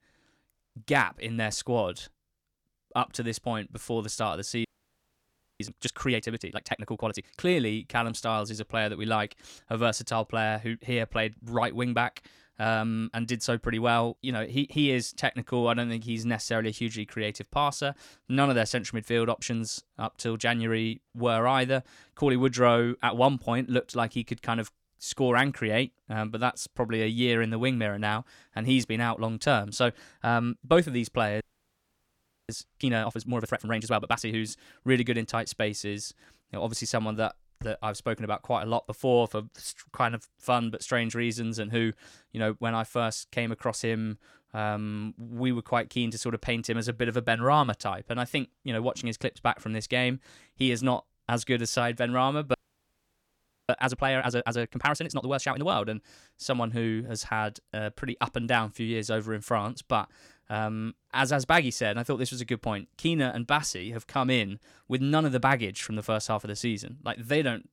gap in their squad. Up to this point before the start of the season, just creativity, like technical quality. Clearly, Callum Styles is a player that we like, a versatile player who here played right wing back um, and did so pretty well. You know, he he is technical. I don't think he's necessarily a hugely creative passer. None of their central midfield options up till January were either. Corley Woodrow at one point looked like he could kind of score and create, um, but that's probably a year in the wing mirror now, and he's been out long term. So um, both of these players. Keener offers more of a threat from range as well but bassi who's really good in tight spaces you know, obviously someone that, that i've spoken about quite a lot before for kind of fun but strange reasons and who you know when i first came across him um, we were quite keen to sort of paint him as a bit of a ben rama type and i think you know watching his clips back from this game he is not as good as side Ven Rama, but as a player, as a as a comparison, it's not the worst shout in the world. And someone who has had a pretty up and down few years over in France. But um, as as Baggy said, and I thought this was a good point. Kena and Bassi have come in with none of the baggage from the first half of the season. Like they